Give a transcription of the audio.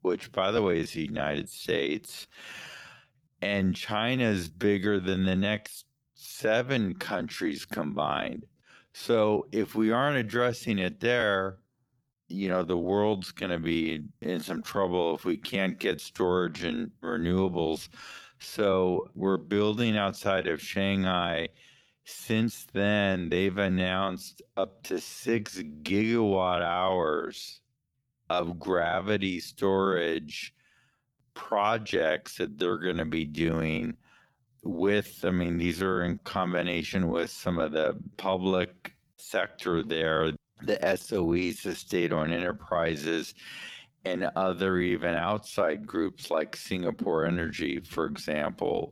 which by the way is the united states. and china is bigger than the next seven countries combined. so if we aren't addressing it there, you know, the world's going to be in some trouble if we can't get storage and renewables. so we're building outside of shanghai. since then, they've announced up to six gigawatt hours of gravity storage projects that they're going to be doing. With, I mean, these are in combination with some of the public sector there, the SOEs, the state owned enterprises, and other even outside groups like Singapore Energy, for example,